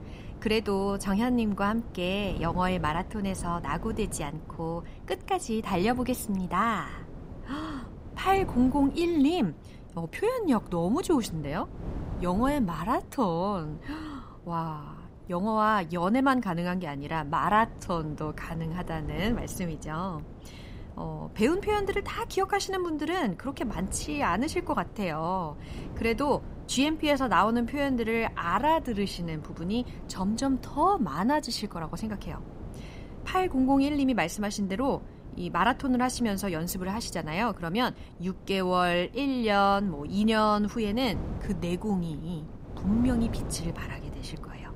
그래도 정현님과 함께 영어의 마라톤에서 낙오되지 않고 끝까지 달려보겠습니다. 8001님 어, 표현력 너무 좋으신데요? 영어의 마라톤. 와, 영어와 연애만 가능한 게 아니라 마라톤도 가능하다는 말씀이죠. 어, 배운 표현들을 다 기억하시는 분들은 그렇게 많지 않으실 것 같아요. 그래도 GMP에서 나오는 표현들을 알아들으시는 부분이 점점 더 많아지실 거라고 생각해요. 8001님이 말씀하신 대로 이 마라톤을 하시면서 연습을 하시잖아요. 그러면 6개월, 1년, 뭐 2년 후에는 그 내공이 분명히 빛을 발하게 되실 거예요.